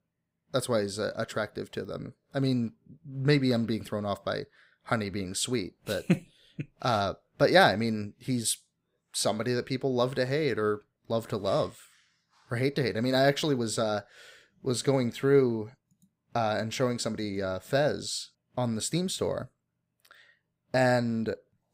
That's why he's uh, attractive to them. I mean, maybe I'm being thrown off by honey being sweet, but uh, but yeah, I mean, he's somebody that people love to hate or love to love or hate to hate. I mean, I actually was uh, was going through. Uh, and showing somebody uh, Fez on the Steam store. And